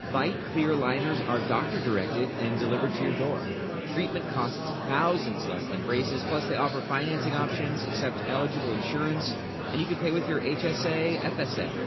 Bite clear liners are doctor directed and delivered to your door. Treatment costs thousands less than braces, plus, they offer financing options, accept eligible insurance, and you could pay with your HSA, FSA.